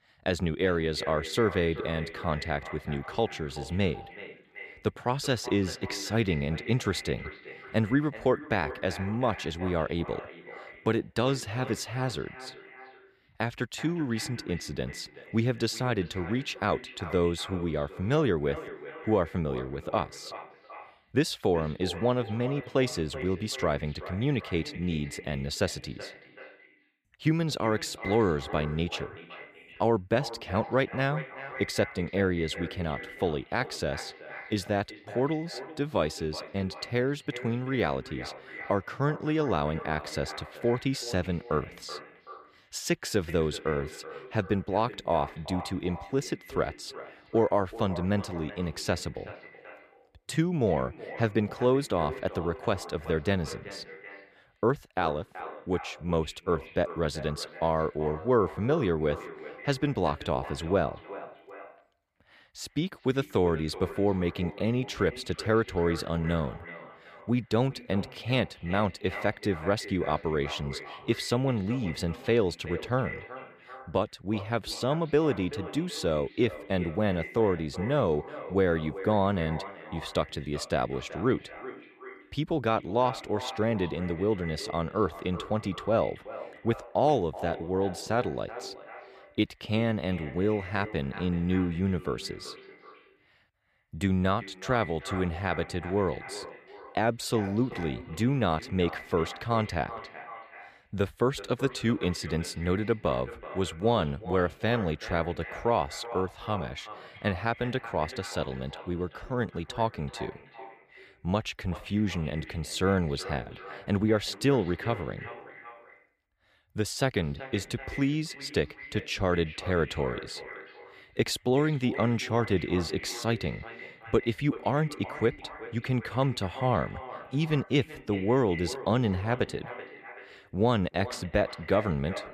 as new areas are surveyed and contact with new cultures is made. the process is exciting and interesting and we report back as much as we are able but it does have its hazards. After two recent incidents, we have decided to reach out to those who we are familiar with who are familiar with us. This forum is one of many places we'll be striving to communicate needs and necessities. Humans are explorers by nature. Our best count right now, excepting areas we cannot fully access, is that portals, devices, and tears between realities are currently allowing access to 47 Earths. Six of those Earths have been blocked off due to implicit threats or are fundamentally inaccessible. Two more have been closed off at the request of their denizens. Earth Aleph, which most Earth Bet residents are or were familiar with, has been blocked off as well. Speak with authorities before making any trips to territories unknown. We don't and can't mount effective rescue operations if someone leaves and fails to return. But we have some ability to do so if and when authorities know where you've gone and you've stuck to the established route. People got lost or stranded in the wilderness on Earth in 2012, with all of that world's satellites. It can and will happen in new universes. Do not travel to inhabited worlds. ABSOLUTELY DO NOT MAKE FIRST CONTACT. The first of the two incidents noted above was one where a family traveled across Earth Hamesh and happened across a settlement we were currently talking to. Much confusion and concern was had, and we are still recovering. The second is to PLEASE stick to charted territories. Exploring the Uncharted is exciting, but if you aren't equipped... You can come to harm, even if the world is uninhabited. One ex-Bet government,